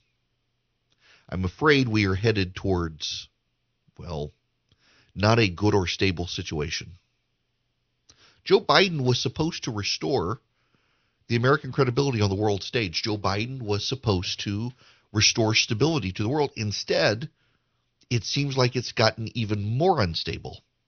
I'm afraid we are headed towards, well, not a good or stable situation. Joe Biden was supposed to restore the American credibility on the world stage. Joe Biden was supposed to restore stability to the world. Instead, it seems like it's gotten even more unstable.